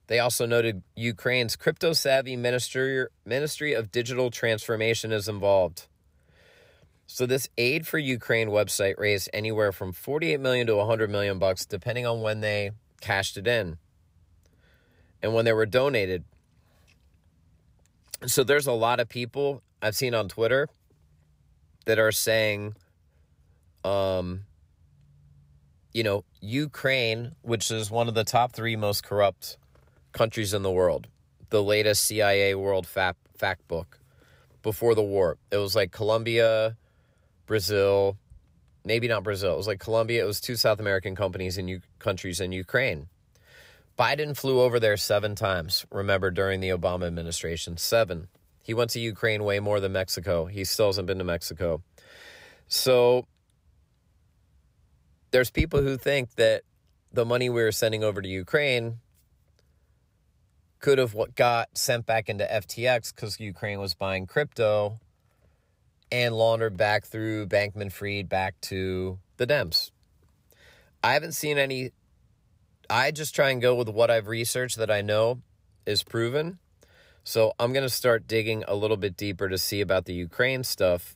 They also noted Ukraine's crypto savvy minister, Ministry of Digital Transformation is involved. So, this Aid for Ukraine website raised anywhere from 48 million to 100 million bucks, depending on when they cashed it in and when they were donated. So, there's a lot of people I've seen on Twitter that are saying, um, you know, Ukraine, which is one of the top three most corrupt countries in the world. The latest CIA World fat, Fact Book before the war. It was like Colombia, Brazil, maybe not Brazil. It was like Colombia, it was two South American companies in U- countries in Ukraine. Biden flew over there 7 times, remember during the Obama administration, 7. He went to Ukraine way more than Mexico. He still hasn't been to Mexico. So there's people who think that the money we are sending over to Ukraine could have got sent back into FTX because Ukraine was buying crypto and laundered back through Bankman Freed back to the Dems. I haven't seen any. I just try and go with what I've researched that I know is proven. So I'm going to start digging a little bit deeper to see about the Ukraine stuff.